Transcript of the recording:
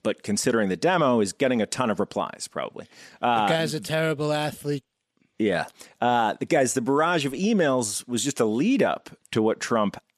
but considering the demo is getting a ton of replies, probably uh, the guy's a terrible athlete. Yeah, uh, the guys. The barrage of emails was just a lead up to what Trump